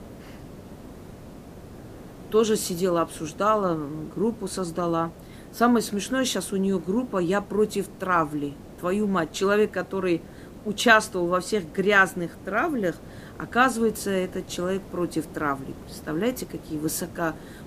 тоже сидела, обсуждала, группу создала. Самое смешное сейчас у нее группа «Я против травли». Твою мать, человек, который участвовал во всех грязных травлях, оказывается, этот человек против травли. Представляете, какие